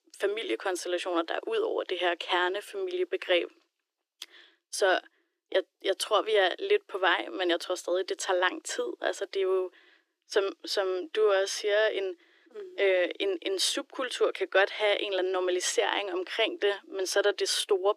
familiekonstellationer, der er ud over det her kernefamiliebegreb. Så jeg, jeg tror, vi er lidt på vej, men jeg tror stadig, det tager lang tid. Altså det er jo, som, som du også siger, en, mm-hmm. øh, en, en subkultur kan godt have en eller anden normalisering omkring det, men så er der det store